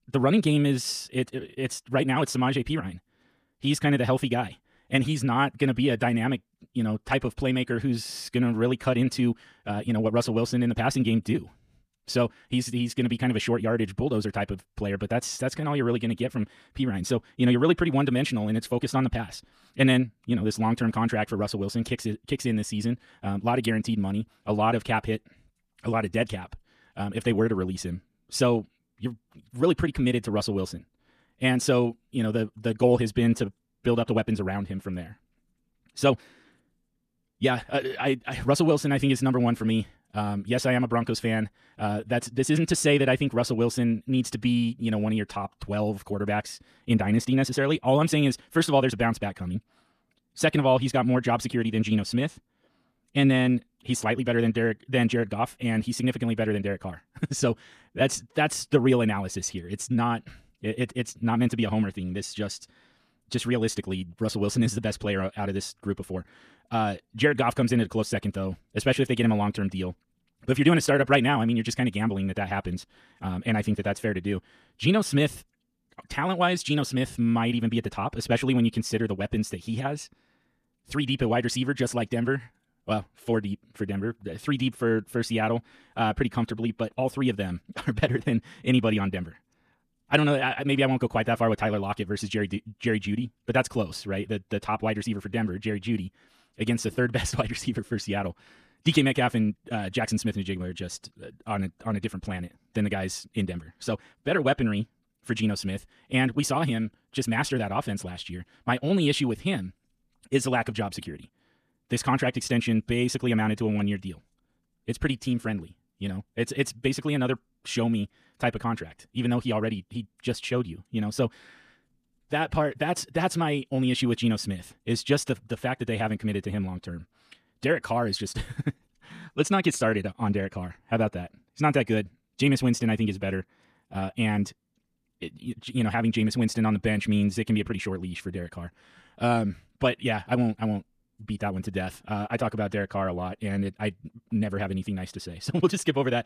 the running game is it? It's right now it's Samaje Perine. He's kind of the healthy guy, and he's not going to be a dynamic you know, type of playmaker who's gonna really cut into uh, you know, what Russell Wilson in the passing game do. So he's he's gonna be kind of a short yardage bulldozer type of player, but that's that's kind of all you're really gonna get from P Ryan. So, you know, you're really pretty one dimensional and it's focused on the pass. And then, you know, this long term contract for Russell Wilson kicks it kicks in this season. a um, lot of guaranteed money a lot of cap hit a lot of dead cap um, if they were to release him so you're really pretty committed to russell wilson and so you know the the goal has been to build up the weapons around him from there so yeah uh, i i russell wilson i think is number one for me um yes i am a broncos fan uh, that's. This isn't to say that I think Russell Wilson needs to be, you know, one of your top twelve quarterbacks in dynasty necessarily. All I'm saying is, first of all, there's a bounce back coming. Second of all, he's got more job security than Geno Smith, and then he's slightly better than Derek than Jared Goff, and he's significantly better than Derek Carr. so. That's that's the real analysis here. It's not it, it it's not meant to be a Homer thing. This just just realistically, Russell Wilson is the best player out of this group of four. Uh, Jared Goff comes in at a close second, though, especially if they get him a long term deal. But if you're doing a startup right now, I mean, you're just kind of gambling that that happens, um, and I think that that's fair to do. Geno Smith. Talent wise, Geno Smith might even be at the top, especially when you consider the weapons that he has. Three deep at wide receiver, just like Denver. Well, four deep for Denver. Three deep for, for Seattle, uh, pretty comfortably, but all three of them are better than anybody on Denver. I don't know. I, I, maybe I won't go quite that far with Tyler Lockett versus Jerry, D- Jerry Judy. But that's close, right? The, the top wide receiver for Denver, Jerry Judy, against the third best wide receiver for Seattle. DK Metcalf and uh, Jackson Smith and Ajigma are just uh, on, a, on a different planet than the guys in Denver. So, better weaponry for Geno Smith. And we saw him just master that offense last year. My only issue with him is the lack of job security. This contract extension basically amounted to a one year deal. It's pretty team friendly, you know? It's it's basically another show me type of contract, even though he already he just showed you, you know. So that part that's that's my only issue with Geno Smith is just the the fact that they haven't committed to him long term. Derek Carr is just Let's not get started on Derek Carr. How about that? He's not that good. Jameis Winston, I think, is better. Uh, and it, you know, having Jameis Winston on the bench means it can be a pretty short leash for Derek Carr. Um, but yeah, I won't. I won't beat that one to death. Uh, I talk about Derek Carr a lot, and it. I. Never have anything nice to say. So we'll just skip over that